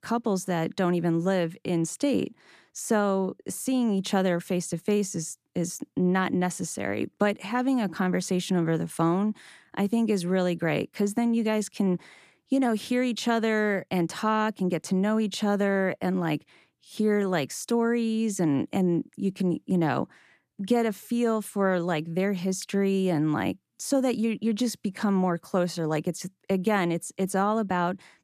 couples that don't even live in state so seeing each other face to face is is not necessary but having a conversation over the phone i think is really great because then you guys can you know hear each other and talk and get to know each other and like hear like stories and and you can you know get a feel for like their history and like so that you you just become more closer like it's again it's it's all about